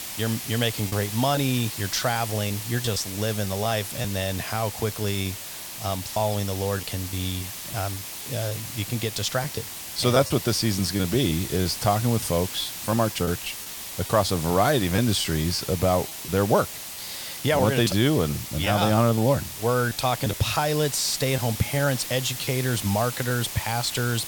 you're you're making great money, you're traveling, you're just living the life, and then how quickly um, following the Lord can be—you um, uh, can get distracted. So and, that's what this season's going to be: is talking with folks from our church. Across a variety of industries, about their work, yeah, we're what they ta- do, and, and yeah. how they honor the Lord. We're talking to pilots, stay-at-home parents, educators, marketers, pastors,